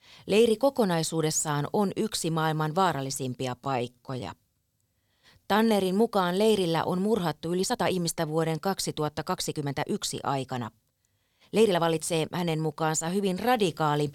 Leiri kokonaisuudessaan on yksi maailman vaarallisimpia paikkoja. Tannerin mukaan leirillä on murhattu yli 100 ihmistä vuoden 2021 aikana. Leirillä vallitsee hänen mukaansa hyvin radikaali,